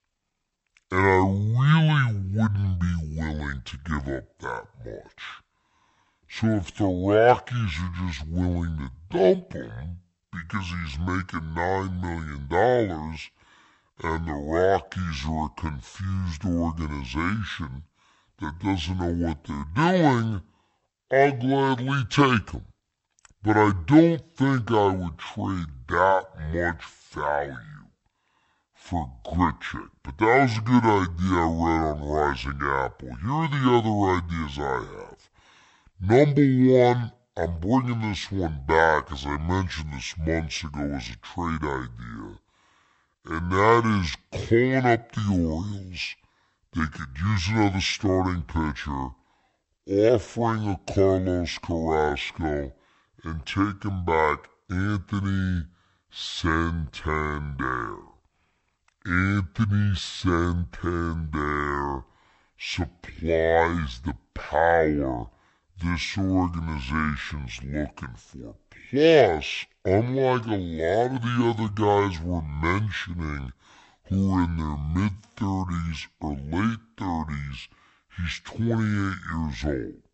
and i really wouldn't be willing to give up that much so if the rockies are just willing to dump him because he's making nine million dollars and the rockies are a confused organization that doesn't know what they're doing i'll gladly take him but i don't think i would trade that much value for gritchek but that was a good idea i read on rising apple here are the other ideas i have Number one, I'm bringing this one back as I mentioned this months ago as a trade idea, and that is calling up the Orioles. They could use another starting pitcher, offering a Carlos Carrasco, and taking back Anthony Santander. Anthony Santander supplies the power this organization's looking for. Plus, unlike a lot of the other guys we're mentioning who are in their mid 30s or late 30s, he's 28 years old.